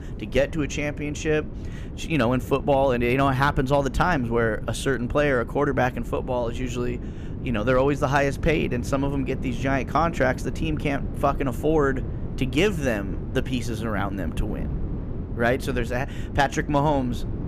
to get to a championship, you know, in football, and you know, it happens all the times where a certain player, a quarterback in football is usually, you know, they're always the highest paid. And some of them get these giant contracts. The team can't fucking afford to give them the pieces around them to win, right? So there's a Patrick Mahomes,